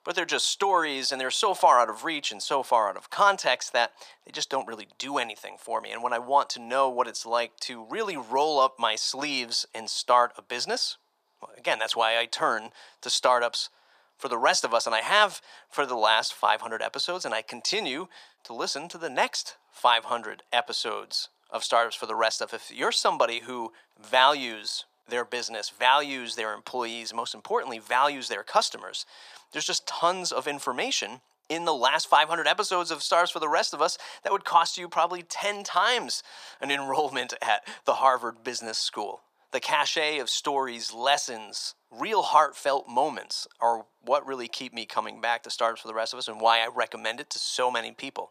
but they're just stories and they're so far out of reach and so far out of context that they just don't really do anything for me. And when I want to know what it's like to really roll up my sleeves and start a business, well, again, that's why I turn to Startups for the rest of us and I have for the last 500 episodes and I continue to listen to the next 500 episodes of Startups for the rest of If you're somebody who values their business values their employees, most importantly, values their customers. There's just tons of information in the last 500 episodes of Stars for the Rest of Us that would cost you probably 10 times an enrollment at the Harvard Business School. The cachet of stories, lessons, real heartfelt moments are what really keep me coming back to Stars for the Rest of Us and why I recommend it to so many people.